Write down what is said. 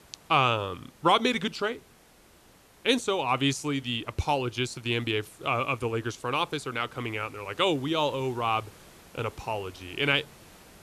Rob made a good trade and so obviously the apologists of the nba uh, of the lakers front office are now coming out and they're like oh we all owe rob an apology and